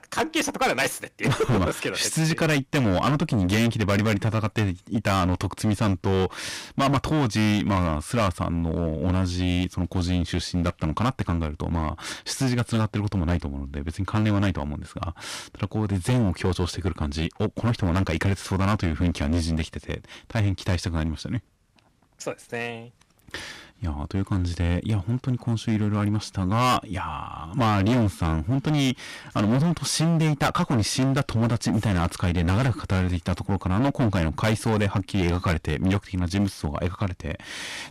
関係者とかではないっすねっていうんで、ねまあ、まあ。出から言っても、あの時に現役でバリバリ戦っていたあの徳積さんと、まあ、まあ当時、まあ、スラーさんの同じその個人出身だったのかなって考えると、出、ま、事、あ、がつながっていることもないと思うので、別に関連はないとは思うんですが、ただ、ここで善を強調してくる感じ、おこの人もなんかイカれてそうだなという雰囲気が滲んできてて、大変期待したくなりましたねそうですね。いやという感じでいや本当に今週いろいろありましたがいや、まあ、リオンさん、本当にもともと死んでいた過去に死んだ友達みたいな扱いで長らく語られていたところからの今回の回想ではっきり描かれて魅力的な人物像が描かれて